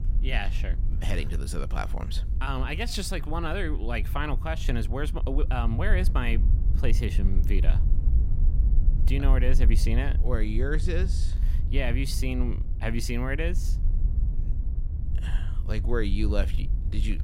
yeah, sure heading to those other platforms. Um, I guess just like one other like final question is where's my, um, where is my PlayStation Vita? Do you know uh, where it is? Have you seen it? Where yours is? Yeah, have you seen have you seen where it is? Like where you left? You, did you